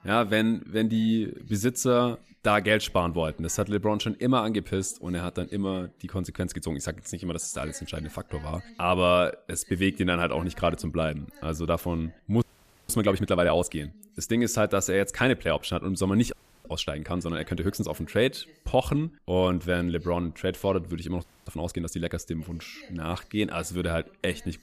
ja, wenn wenn die Besitzer da Geld sparen wollten. Das hat LeBron schon immer angepisst und er hat dann immer die Konsequenz gezogen. Ich sage jetzt nicht immer, dass das der alles entscheidende Faktor war, aber es bewegt ihn dann halt auch nicht gerade zum Bleiben. Also davon muss man, glaube ich, mittlerweile ausgehen. Das Ding ist halt, dass er jetzt keine Play-Option hat und im Sommer nicht aussteigen kann, sondern er könnte höchstens auf den Trade pochen. Und wenn LeBron Trade fordert, würde ich immer noch davon ausgehen, dass die Lakers dem Wunsch nachgehen. Also würde halt echt nicht